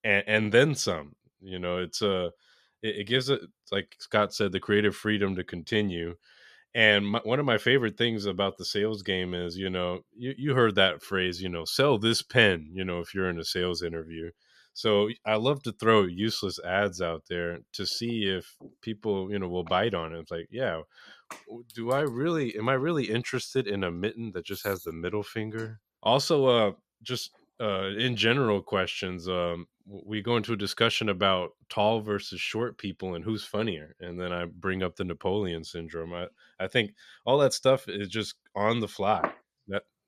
and, and then some you know it's uh it, it gives it like scott said the creative freedom to continue and my, one of my favorite things about the sales game is you know you, you heard that phrase you know sell this pen you know if you're in a sales interview so I love to throw useless ads out there to see if people, you know, will bite on it. It's like, yeah. Do I really am I really interested in a mitten that just has the middle finger? Also, uh, just uh in general questions, um, we go into a discussion about tall versus short people and who's funnier. And then I bring up the Napoleon syndrome. I, I think all that stuff is just on the fly. That